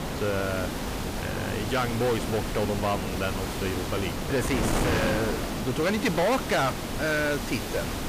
eh, eh, Young Boys borta och de vann den också i Europa League. Precis, eh, då tog han ju tillbaka eh, titeln.